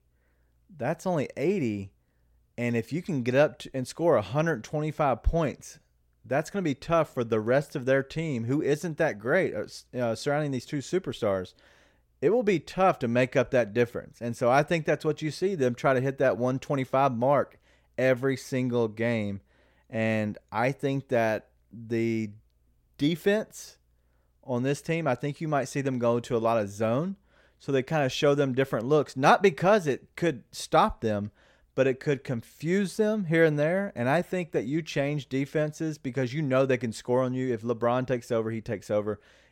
that's only 80. And if you can get up and score 125 points, that's going to be tough for the rest of their team, who isn't that great you know, surrounding these two superstars. It will be tough to make up that difference. And so I think that's what you see them try to hit that 125 mark every single game. And I think that the defense on this team, I think you might see them go to a lot of zone. So they kind of show them different looks, not because it could stop them, but it could confuse them here and there. And I think that you change defenses because you know they can score on you. If LeBron takes over, he takes over.